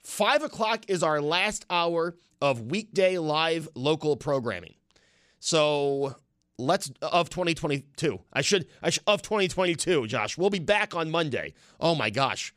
Five o'clock is our last hour of weekday live local programming. So. Let's of 2022. I should, I should of 2022, Josh. We'll be back on Monday. Oh my gosh,